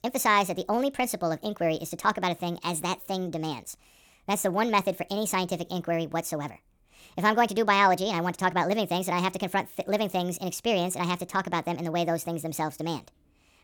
emphasized that the only principle of inquiry is to talk about a thing as that thing demands. That's the one method for any scientific inquiry whatsoever." If I'm going to do biology and I want to talk about living things, then I have to confront th- living things in experience and I have to talk about them in the way those things themselves demand.